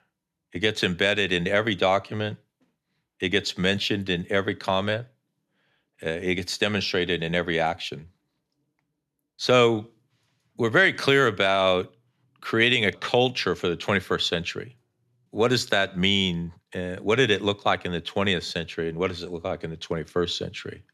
It gets embedded in every document, it gets mentioned in every comment, uh, it gets demonstrated in every action. So we're very clear about. Creating a culture for the 21st century. What does that mean? Uh, what did it look like in the 20th century? And what does it look like in the 21st century?